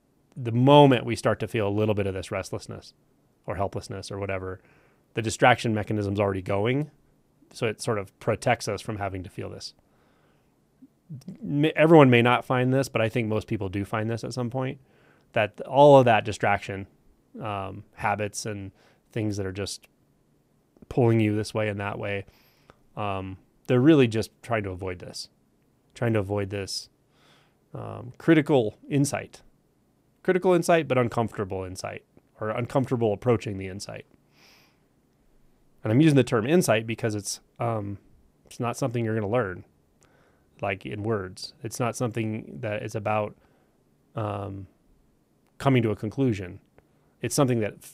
the moment we start to feel a little bit of this restlessness, or helplessness, or whatever, the distraction mechanism is already going, so it sort of protects us from having to feel this. Everyone may not find this, but I think most people do find this at some point. That all of that distraction, um, habits, and things that are just pulling you this way and that way, Um, they're really just trying to avoid this trying to avoid this um, critical insight critical insight but uncomfortable insight or uncomfortable approaching the insight and i'm using the term insight because it's um, it's not something you're going to learn like in words it's not something that is about um, coming to a conclusion it's something that